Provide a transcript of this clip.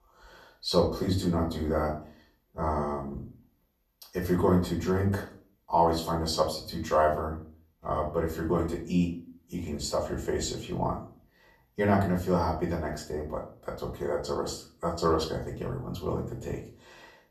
so please do not do that um, if you're going to drink always find a substitute driver uh, but if you're going to eat, you can stuff your face if you want. You're not gonna feel happy the next day, but that's okay. That's a risk. That's a risk I think everyone's willing to take.